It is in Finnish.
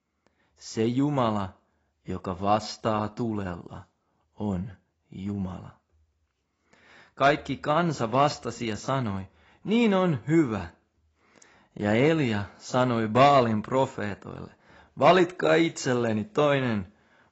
Se Jumala, joka vastaa tulella, on Jumala. Kaikki kansa vastasi ja sanoi, niin on hyvä. Ja Elia sanoi Baalin profeetoille, valitkaa itselleni toinen